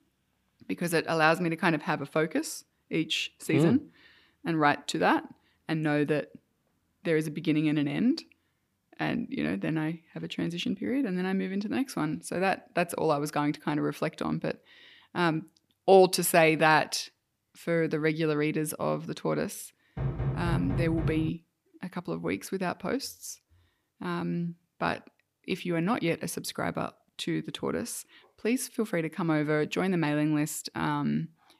because it allows me to kind of have a focus each season mm. and write to that and know that there is a beginning and an end and you know then i have a transition period and then i move into the next one so that that's all i was going to kind of reflect on but um, all to say that for the regular readers of the tortoise um, there will be a couple of weeks without posts. Um, but if you are not yet a subscriber to the tortoise, please feel free to come over, join the mailing list. Um,